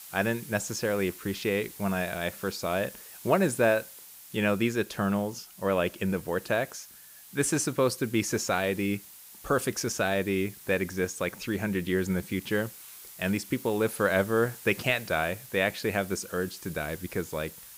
i didn't necessarily appreciate when I, I first saw it one is that you know these eternals or like in the vortex this is supposed to be society perfect society that exists like 300 years in the future and these people live forever they can't die they actually have this urge to die because like